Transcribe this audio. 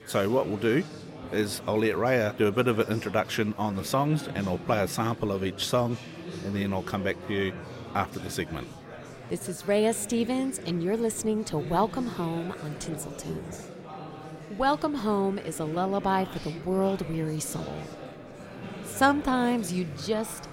So, what we'll do is I'll let Raya do a bit of an introduction on the songs, and I'll play a sample of each song. And then I'll come back to you after the segment. This is Rhea Stevens, and you're listening to Welcome Home on Tinsel Tunes. Welcome Home is a lullaby for the world-weary soul. Sometimes you just